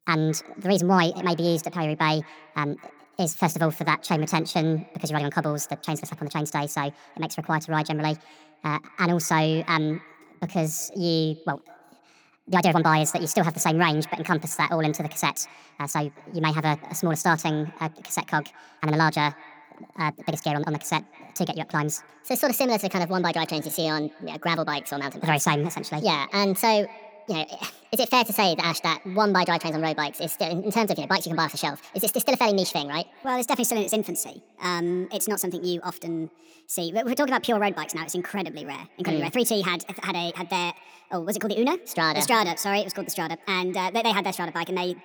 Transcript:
and the reason why it may be used at Payara Bay. Is first of all for that chain retention because you're riding on cobbles, the chain's gonna slap on the chainstay so it makes it require to ride generally. Uh, and also um, because you, well, the idea of one buy is that you still have the same range but encompass that all into the cassette. Uh, so you may have a, a smaller starting uh, cassette cog and then a the larger, uh, the biggest gear on on the cassette to get you up climbs so it's sort of similar to the kind of one-by-drive trains you see on you know, gravel bikes or mountain bikes the very same essentially yeah and so you know is it fair to say that ash that one-by-drive trains on road bikes is still in, in terms of you know bikes you can buy off the shelf is it's still a fairly niche thing right well it's definitely still in its infancy um, it's not something you often see we're, we're talking about pure road bikes now it's incredibly rare incredibly mm. rare 3t had had a had their Oh, was it called the Uno Strada? The Strada. Sorry, it was called the Strada, and uh, they they had their Strada bike, and they